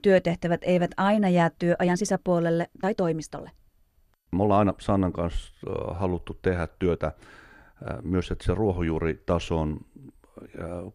Työtehtävät eivät aina jää työajan sisäpuolelle tai toimistolle. Mulla aina Sannan kanssa haluttu tehdä työtä myös, että se ruohonjuuritason